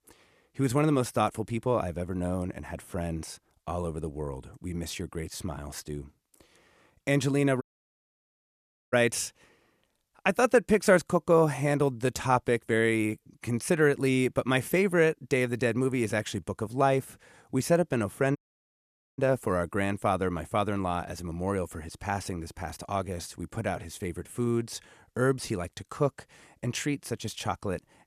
He was one of the most thoughtful people I've ever known and had friends all over the world. We miss your great smile, Stu. Angelina writes I thought that Pixar's Coco handled the topic very considerately, but my favorite Day of the Dead movie is actually Book of Life. We set up an ofrenda for our grandfather, my father in law, as a memorial for his passing this past August. We put out his favorite foods, herbs he liked to cook, and treats such as chocolate